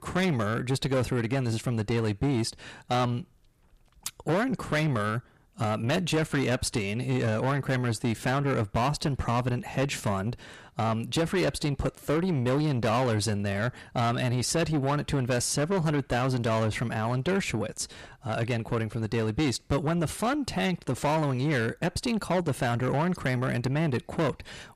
Kramer, just to go through it again, this is from the Daily Beast. Um, Orin Kramer uh, met Jeffrey Epstein. He, uh, Oren Kramer is the founder of Boston Provident Hedge Fund. Um, Jeffrey Epstein put thirty million dollars in there, um, and he said he wanted to invest several hundred thousand dollars from Alan Dershowitz. Uh, again, quoting from the Daily Beast, but when the fund tanked the following year, Epstein called the founder, Orrin Kramer, and demanded, quote,